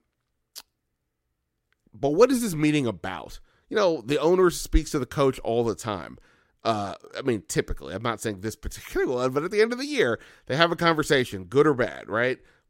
but what is this meeting about? You know, the owner speaks to the coach all the time. Uh, I mean, typically, I'm not saying this particular one, but at the end of the year, they have a conversation, good or bad, right?